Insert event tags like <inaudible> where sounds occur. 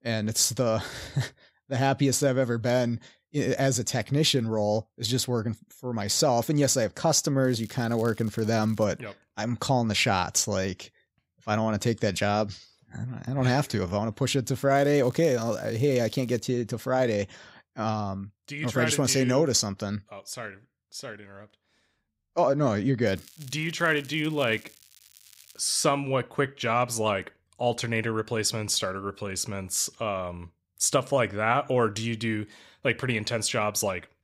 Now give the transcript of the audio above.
And it's the, <laughs> The happiest I've ever been as a technician role is just working for myself. And yes, I have customers, you kind of working for them, but yep. I'm calling the shots. Like, if I don't want to take that job, I don't have to. If I want to push it to Friday, okay. I'll, hey, I can't get to it till Friday. Um, do you know try I just to want do... say no to something? Oh, sorry, sorry to interrupt. Oh, no, you're good. Do you try to do like somewhat quick jobs like alternator replacements, starter replacements? Um, stuff like that or do you do like pretty intense jobs like